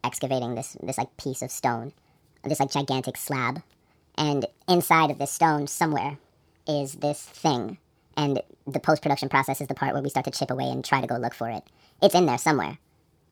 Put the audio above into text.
excavating this this like piece of stone, this like gigantic slab, and inside of this stone somewhere is this thing, and. The post production process is the part where we start to chip away and try to go look for it. It's in there somewhere.